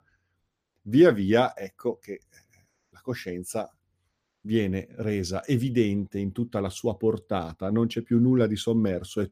Via via, ecco che la coscienza viene resa evidente in tutta la sua portata, non c'è più nulla di sommerso, è